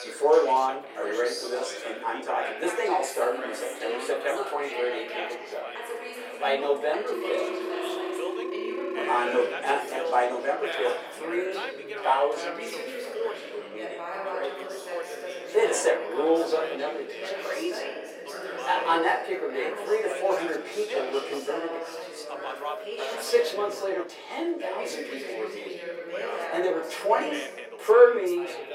Before long, are you ready for this? And I'm talking, this thing all started in September, September 23rd, 1857. By November fifth, no- by November fifth, three thousand people were meeting to pray for an hour. They had to set rules up and everything. It was crazy. On that particular day, three to four hundred people were converted to Christ. Six months later, ten thousand people were meeting. And there were twenty prayer meetings